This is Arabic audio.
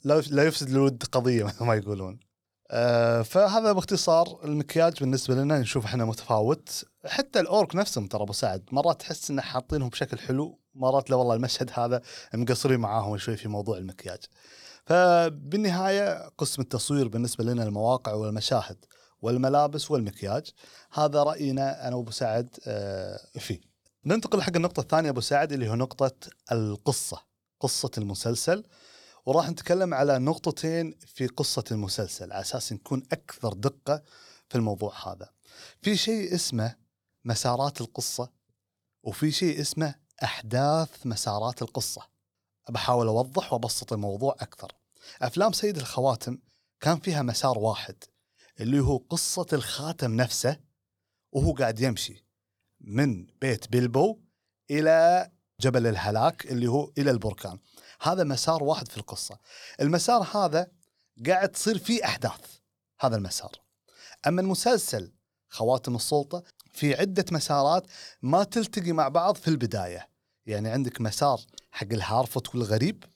لا يفسد الود قضيه مثل ما يقولون. فهذا باختصار المكياج بالنسبه لنا نشوف احنا متفاوت حتى الاورك نفسهم ترى ابو سعد مرات تحس انه حاطينهم بشكل حلو مرات لا والله المشهد هذا مقصرين معاهم شوي في موضوع المكياج. فبالنهايه قسم التصوير بالنسبه لنا المواقع والمشاهد والملابس والمكياج هذا راينا انا وابو سعد فيه. ننتقل حق النقطه الثانيه ابو سعد اللي هي نقطه القصه. قصة المسلسل وراح نتكلم على نقطتين في قصة المسلسل على أساس نكون أكثر دقة في الموضوع هذا في شيء اسمه مسارات القصة وفي شيء اسمه أحداث مسارات القصة أحاول أوضح وأبسط الموضوع أكثر أفلام سيد الخواتم كان فيها مسار واحد اللي هو قصة الخاتم نفسه وهو قاعد يمشي من بيت بيلبو إلى جبل الهلاك اللي هو الى البركان هذا مسار واحد في القصه المسار هذا قاعد تصير فيه احداث هذا المسار اما المسلسل خواتم السلطه في عده مسارات ما تلتقي مع بعض في البدايه يعني عندك مسار حق الهارفوت والغريب